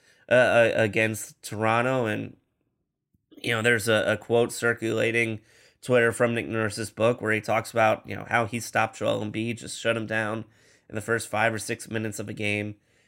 uh, against Toronto. And you know, there's a, a quote circulating Twitter from Nick Nurse's book where he talks about you know how he stopped Joel Embiid, just shut him down in the first five or six minutes of a game,